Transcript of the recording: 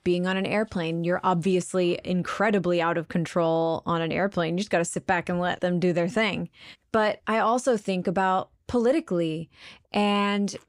being on an airplane, you're obviously incredibly out of control on an airplane. You just got to sit back and let them do their thing. But I also think about politically and